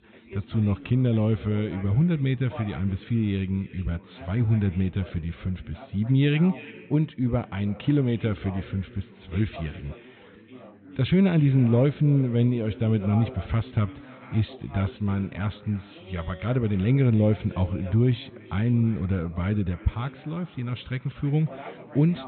dazu noch Kinderläufe über 100 Meter für die 1- bis 4-Jährigen, über 200 Meter für die 5- bis 7-Jährigen und über 1 Kilometer für die 5- bis 12-Jährigen. Das Schöne an diesen Läufen, wenn ihr euch damit noch nicht befasst habt, ist, dass man erstens, ja, aber gerade bei den längeren Läufen auch durch einen oder beide der Parks läuft, je nach Streckenführung, und